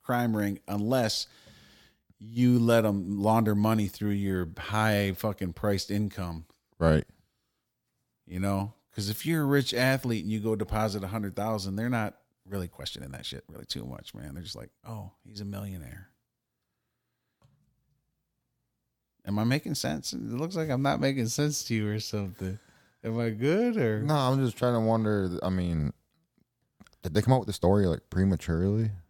crime ring unless you let them launder money through your high fucking priced income, right? You know, because if you're a rich athlete and you go deposit a hundred thousand, they're not really questioning that shit really too much, man. They're just like, oh, he's a millionaire. Am I making sense? It looks like I'm not making sense to you or something. Am I good or? No, I'm just trying to wonder. I mean, did they come up with the story like prematurely?